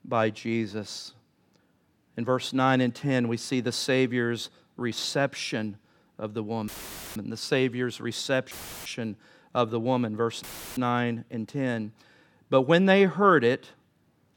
by jesus in verse 9 and 10 we see the saviors reception of the woman the saviors reception of the woman verse 9 and 10 but when they heard it